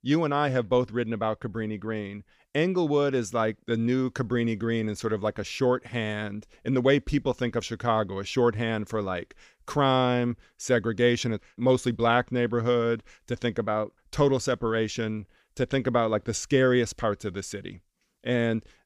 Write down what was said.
you and I have both written about Cabrini Green. Englewood is like the new Cabrini Green and sort of like a shorthand in the way people think of Chicago, a shorthand for like crime, segregation, a mostly black neighborhood, to think about total separation, to think about like the scariest parts of the city. And